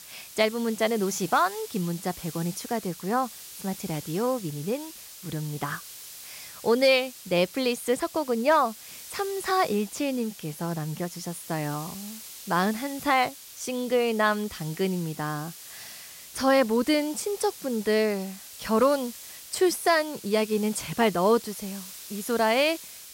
짧은 문자는 50원, 긴 문자 100원이 추가되고요. 스마트 라디오 미니는 무료입니다. 오늘 넷플릭스 석곡은요, 3417님께서 남겨주셨어요. 41살 싱글남 당근입니다. 저의 모든 친척분들, 결혼, 출산 이야기는 제발 넣어주세요. 이소라의